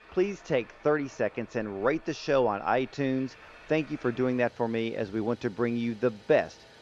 please take 30 seconds and rate the show on iTunes. Thank you for doing that for me as we want to bring you the best